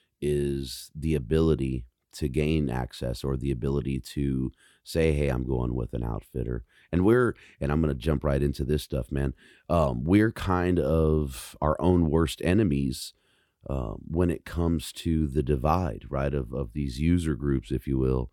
is the ability to gain access or the ability to say, hey, I'm going with an outfitter. And we're, and I'm going to jump right into this stuff, man. Um, we're kind of our own worst enemies uh, when it comes to the divide, right? Of, of these user groups, if you will.